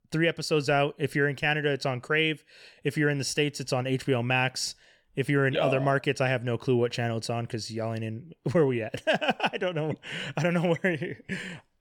three episodes out, if you're in Canada it's on Crave, if you're in the States it's on HBO Max. If you're in no. other markets, I have no clue what channel it's on cuz y'all ain't in where are we at? I don't know. I don't know where you